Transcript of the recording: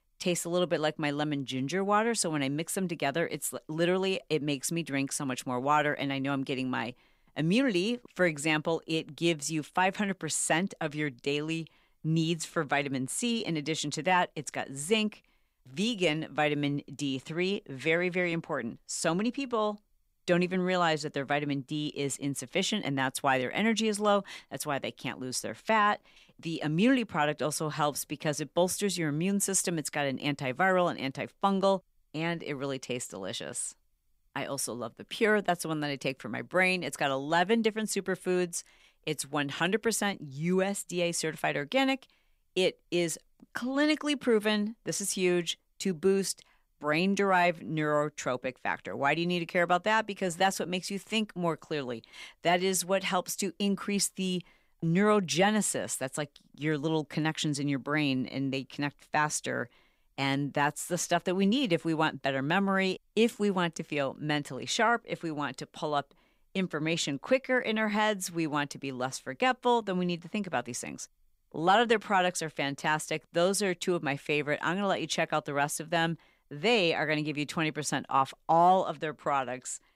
tastes a little bit like my lemon ginger water. So when I mix them together, it's literally, it makes me drink so much more water. And I know I'm getting my immunity. For example, it gives you 500% of your daily needs for vitamin C. In addition to that, it's got zinc vegan vitamin D3 very very important so many people don't even realize that their vitamin D is insufficient and that's why their energy is low that's why they can't lose their fat the immunity product also helps because it bolsters your immune system it's got an antiviral and antifungal and it really tastes delicious i also love the pure that's the one that i take for my brain it's got 11 different superfoods it's 100% USDA certified organic it is Clinically proven, this is huge, to boost brain derived neurotropic factor. Why do you need to care about that? Because that's what makes you think more clearly. That is what helps to increase the neurogenesis. That's like your little connections in your brain, and they connect faster. And that's the stuff that we need if we want better memory, if we want to feel mentally sharp, if we want to pull up information quicker in our heads, we want to be less forgetful, then we need to think about these things. A lot of their products are fantastic. Those are two of my favorite. I'm gonna let you check out the rest of them. They are gonna give you 20% off all of their products